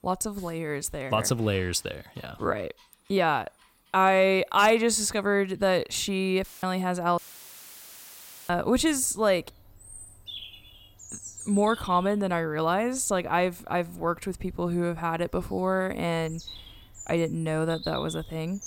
Lots of layers there. Lots of layers there. Yeah. Right. Yeah. I I just discovered that she apparently has alopecia, which is like more common than I realized. Like I've I've worked with people who have had it before, and I didn't know that that was a thing.